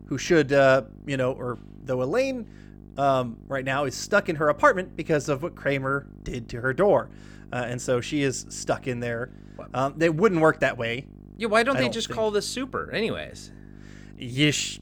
who should uh, you know, or though Elaine, um, right now is stuck in her apartment because of what Kramer did to her door, uh, and so she is stuck in there. They um, wouldn't work that way. Yeah, why don't I they don't just think. call this super, anyways? Yish,